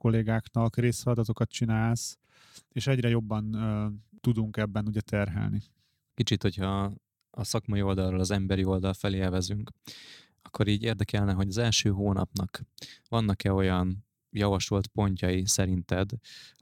részváltatókat csinálsz, és egyre jobban ö, tudunk ebben ugye terhelni. Kicsit, hogyha a szakmai oldalról az emberi oldal felé elvezünk, akkor így érdekelne, hogy az első hónapnak vannak-e olyan javasolt pontjai szerinted,